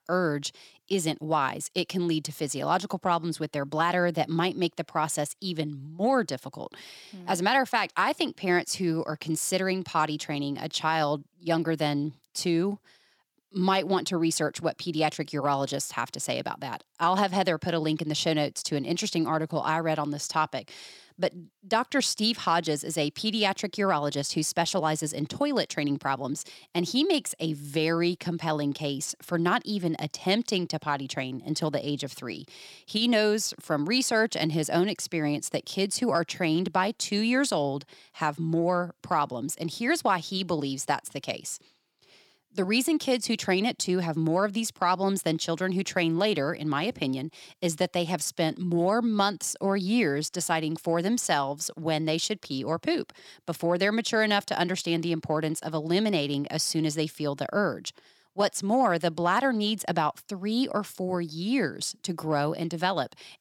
urge isn't wise. It can lead to physiological problems with their bladder that might make the process even more difficult. Mm-hmm. As a matter of fact, I think parents who are considering potty training a child younger than two. Might want to research what pediatric urologists have to say about that. I'll have Heather put a link in the show notes to an interesting article I read on this topic. But Dr. Steve Hodges is a pediatric urologist who specializes in toilet training problems, and he makes a very compelling case for not even attempting to potty train until the age of three. He knows from research and his own experience that kids who are trained by two years old have more problems. And here's why he believes that's the case the reason kids who train at two have more of these problems than children who train later in my opinion is that they have spent more months or years deciding for themselves when they should pee or poop before they're mature enough to understand the importance of eliminating as soon as they feel the urge what's more the bladder needs about three or four years to grow and develop